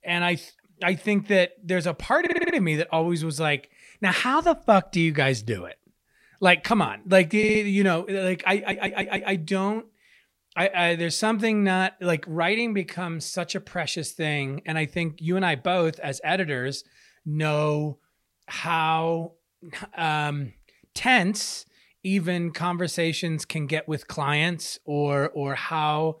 and I, th- I think that there's a part of me that always was like, now how the fuck do you guys do it? Like, come on, like you know, like I, I don't, I, I There's something not like writing becomes such a precious thing, and I think you and I both as editors know how. Um, tense even conversations can get with clients or or how